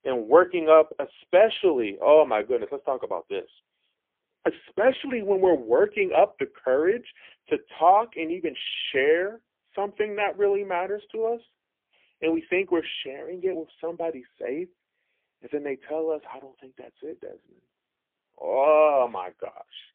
and working up especially oh my goodness let's talk about this especially when we're working up the courage to talk and even share something that really matters to us and we think we're sharing it with somebody safe and then they tell us, I don't think that's it, Desmond. Oh my gosh.